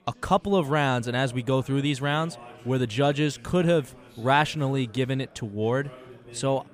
A couple of rounds, and as we go through these rounds, where the judges could have rationally given it to Ward. So